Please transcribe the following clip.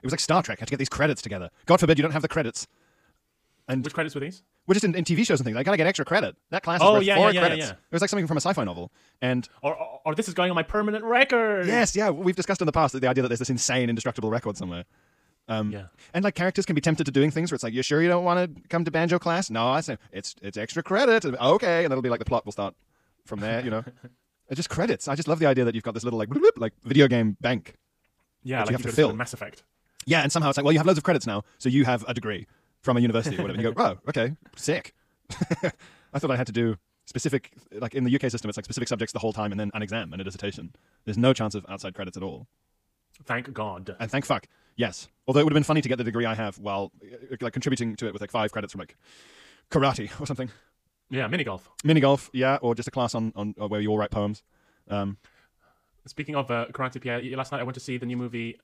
It was like Star Trek had to get these credits together. God forbid you don't have the credits. And which credits were these? we just in, in TV shows and things. I gotta get extra credit. That class oh, is worth yeah, four yeah, credits. Yeah, yeah. It was like something from a sci-fi novel, and. Or, or this is going on my permanent record. Yes, yeah, we've discussed in the past the idea that there's this insane indestructible record somewhere. Um, yeah, and like characters can be tempted to doing things where it's like, "You sure you don't want to come to banjo class?" No, I say it's it's extra credit. Okay, and that'll be like the plot will start from there. You know, it's just credits. I just love the idea that you've got this little like bloop, bloop, like video game bank. Yeah, that like you have you to, go to fill Mass Effect. Yeah, and somehow it's like, well, you have loads of credits now, so you have a degree from a university or whatever. And you go, oh okay, sick. I thought I had to do specific, like in the UK system, it's like specific subjects the whole time and then an exam and a dissertation. There's no chance of outside credits at all. Thank God. And thank fuck. Yes. Although it would have been funny to get the degree I have while, like contributing to it with like five credits from like karate or something. Yeah, mini golf. Mini golf, yeah, or just a class on on where you all write poems. Um, Speaking of uh, karate, Pierre, last night I went to see the new movie,